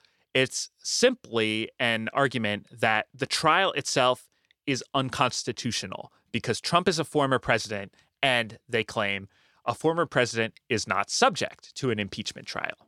It's simply an argument that the trial itself. Is unconstitutional because Trump is a former president and they claim a former president is not subject to an impeachment trial.